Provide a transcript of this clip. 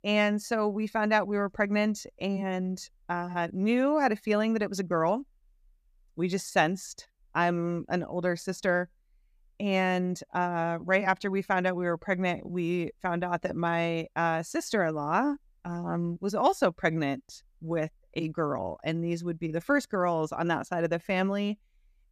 And so we found out we were pregnant and uh, knew, had a feeling that it was a girl. We just sensed I'm an older sister and uh, right after we found out we were pregnant we found out that my uh, sister-in-law um, was also pregnant with a girl and these would be the first girls on that side of the family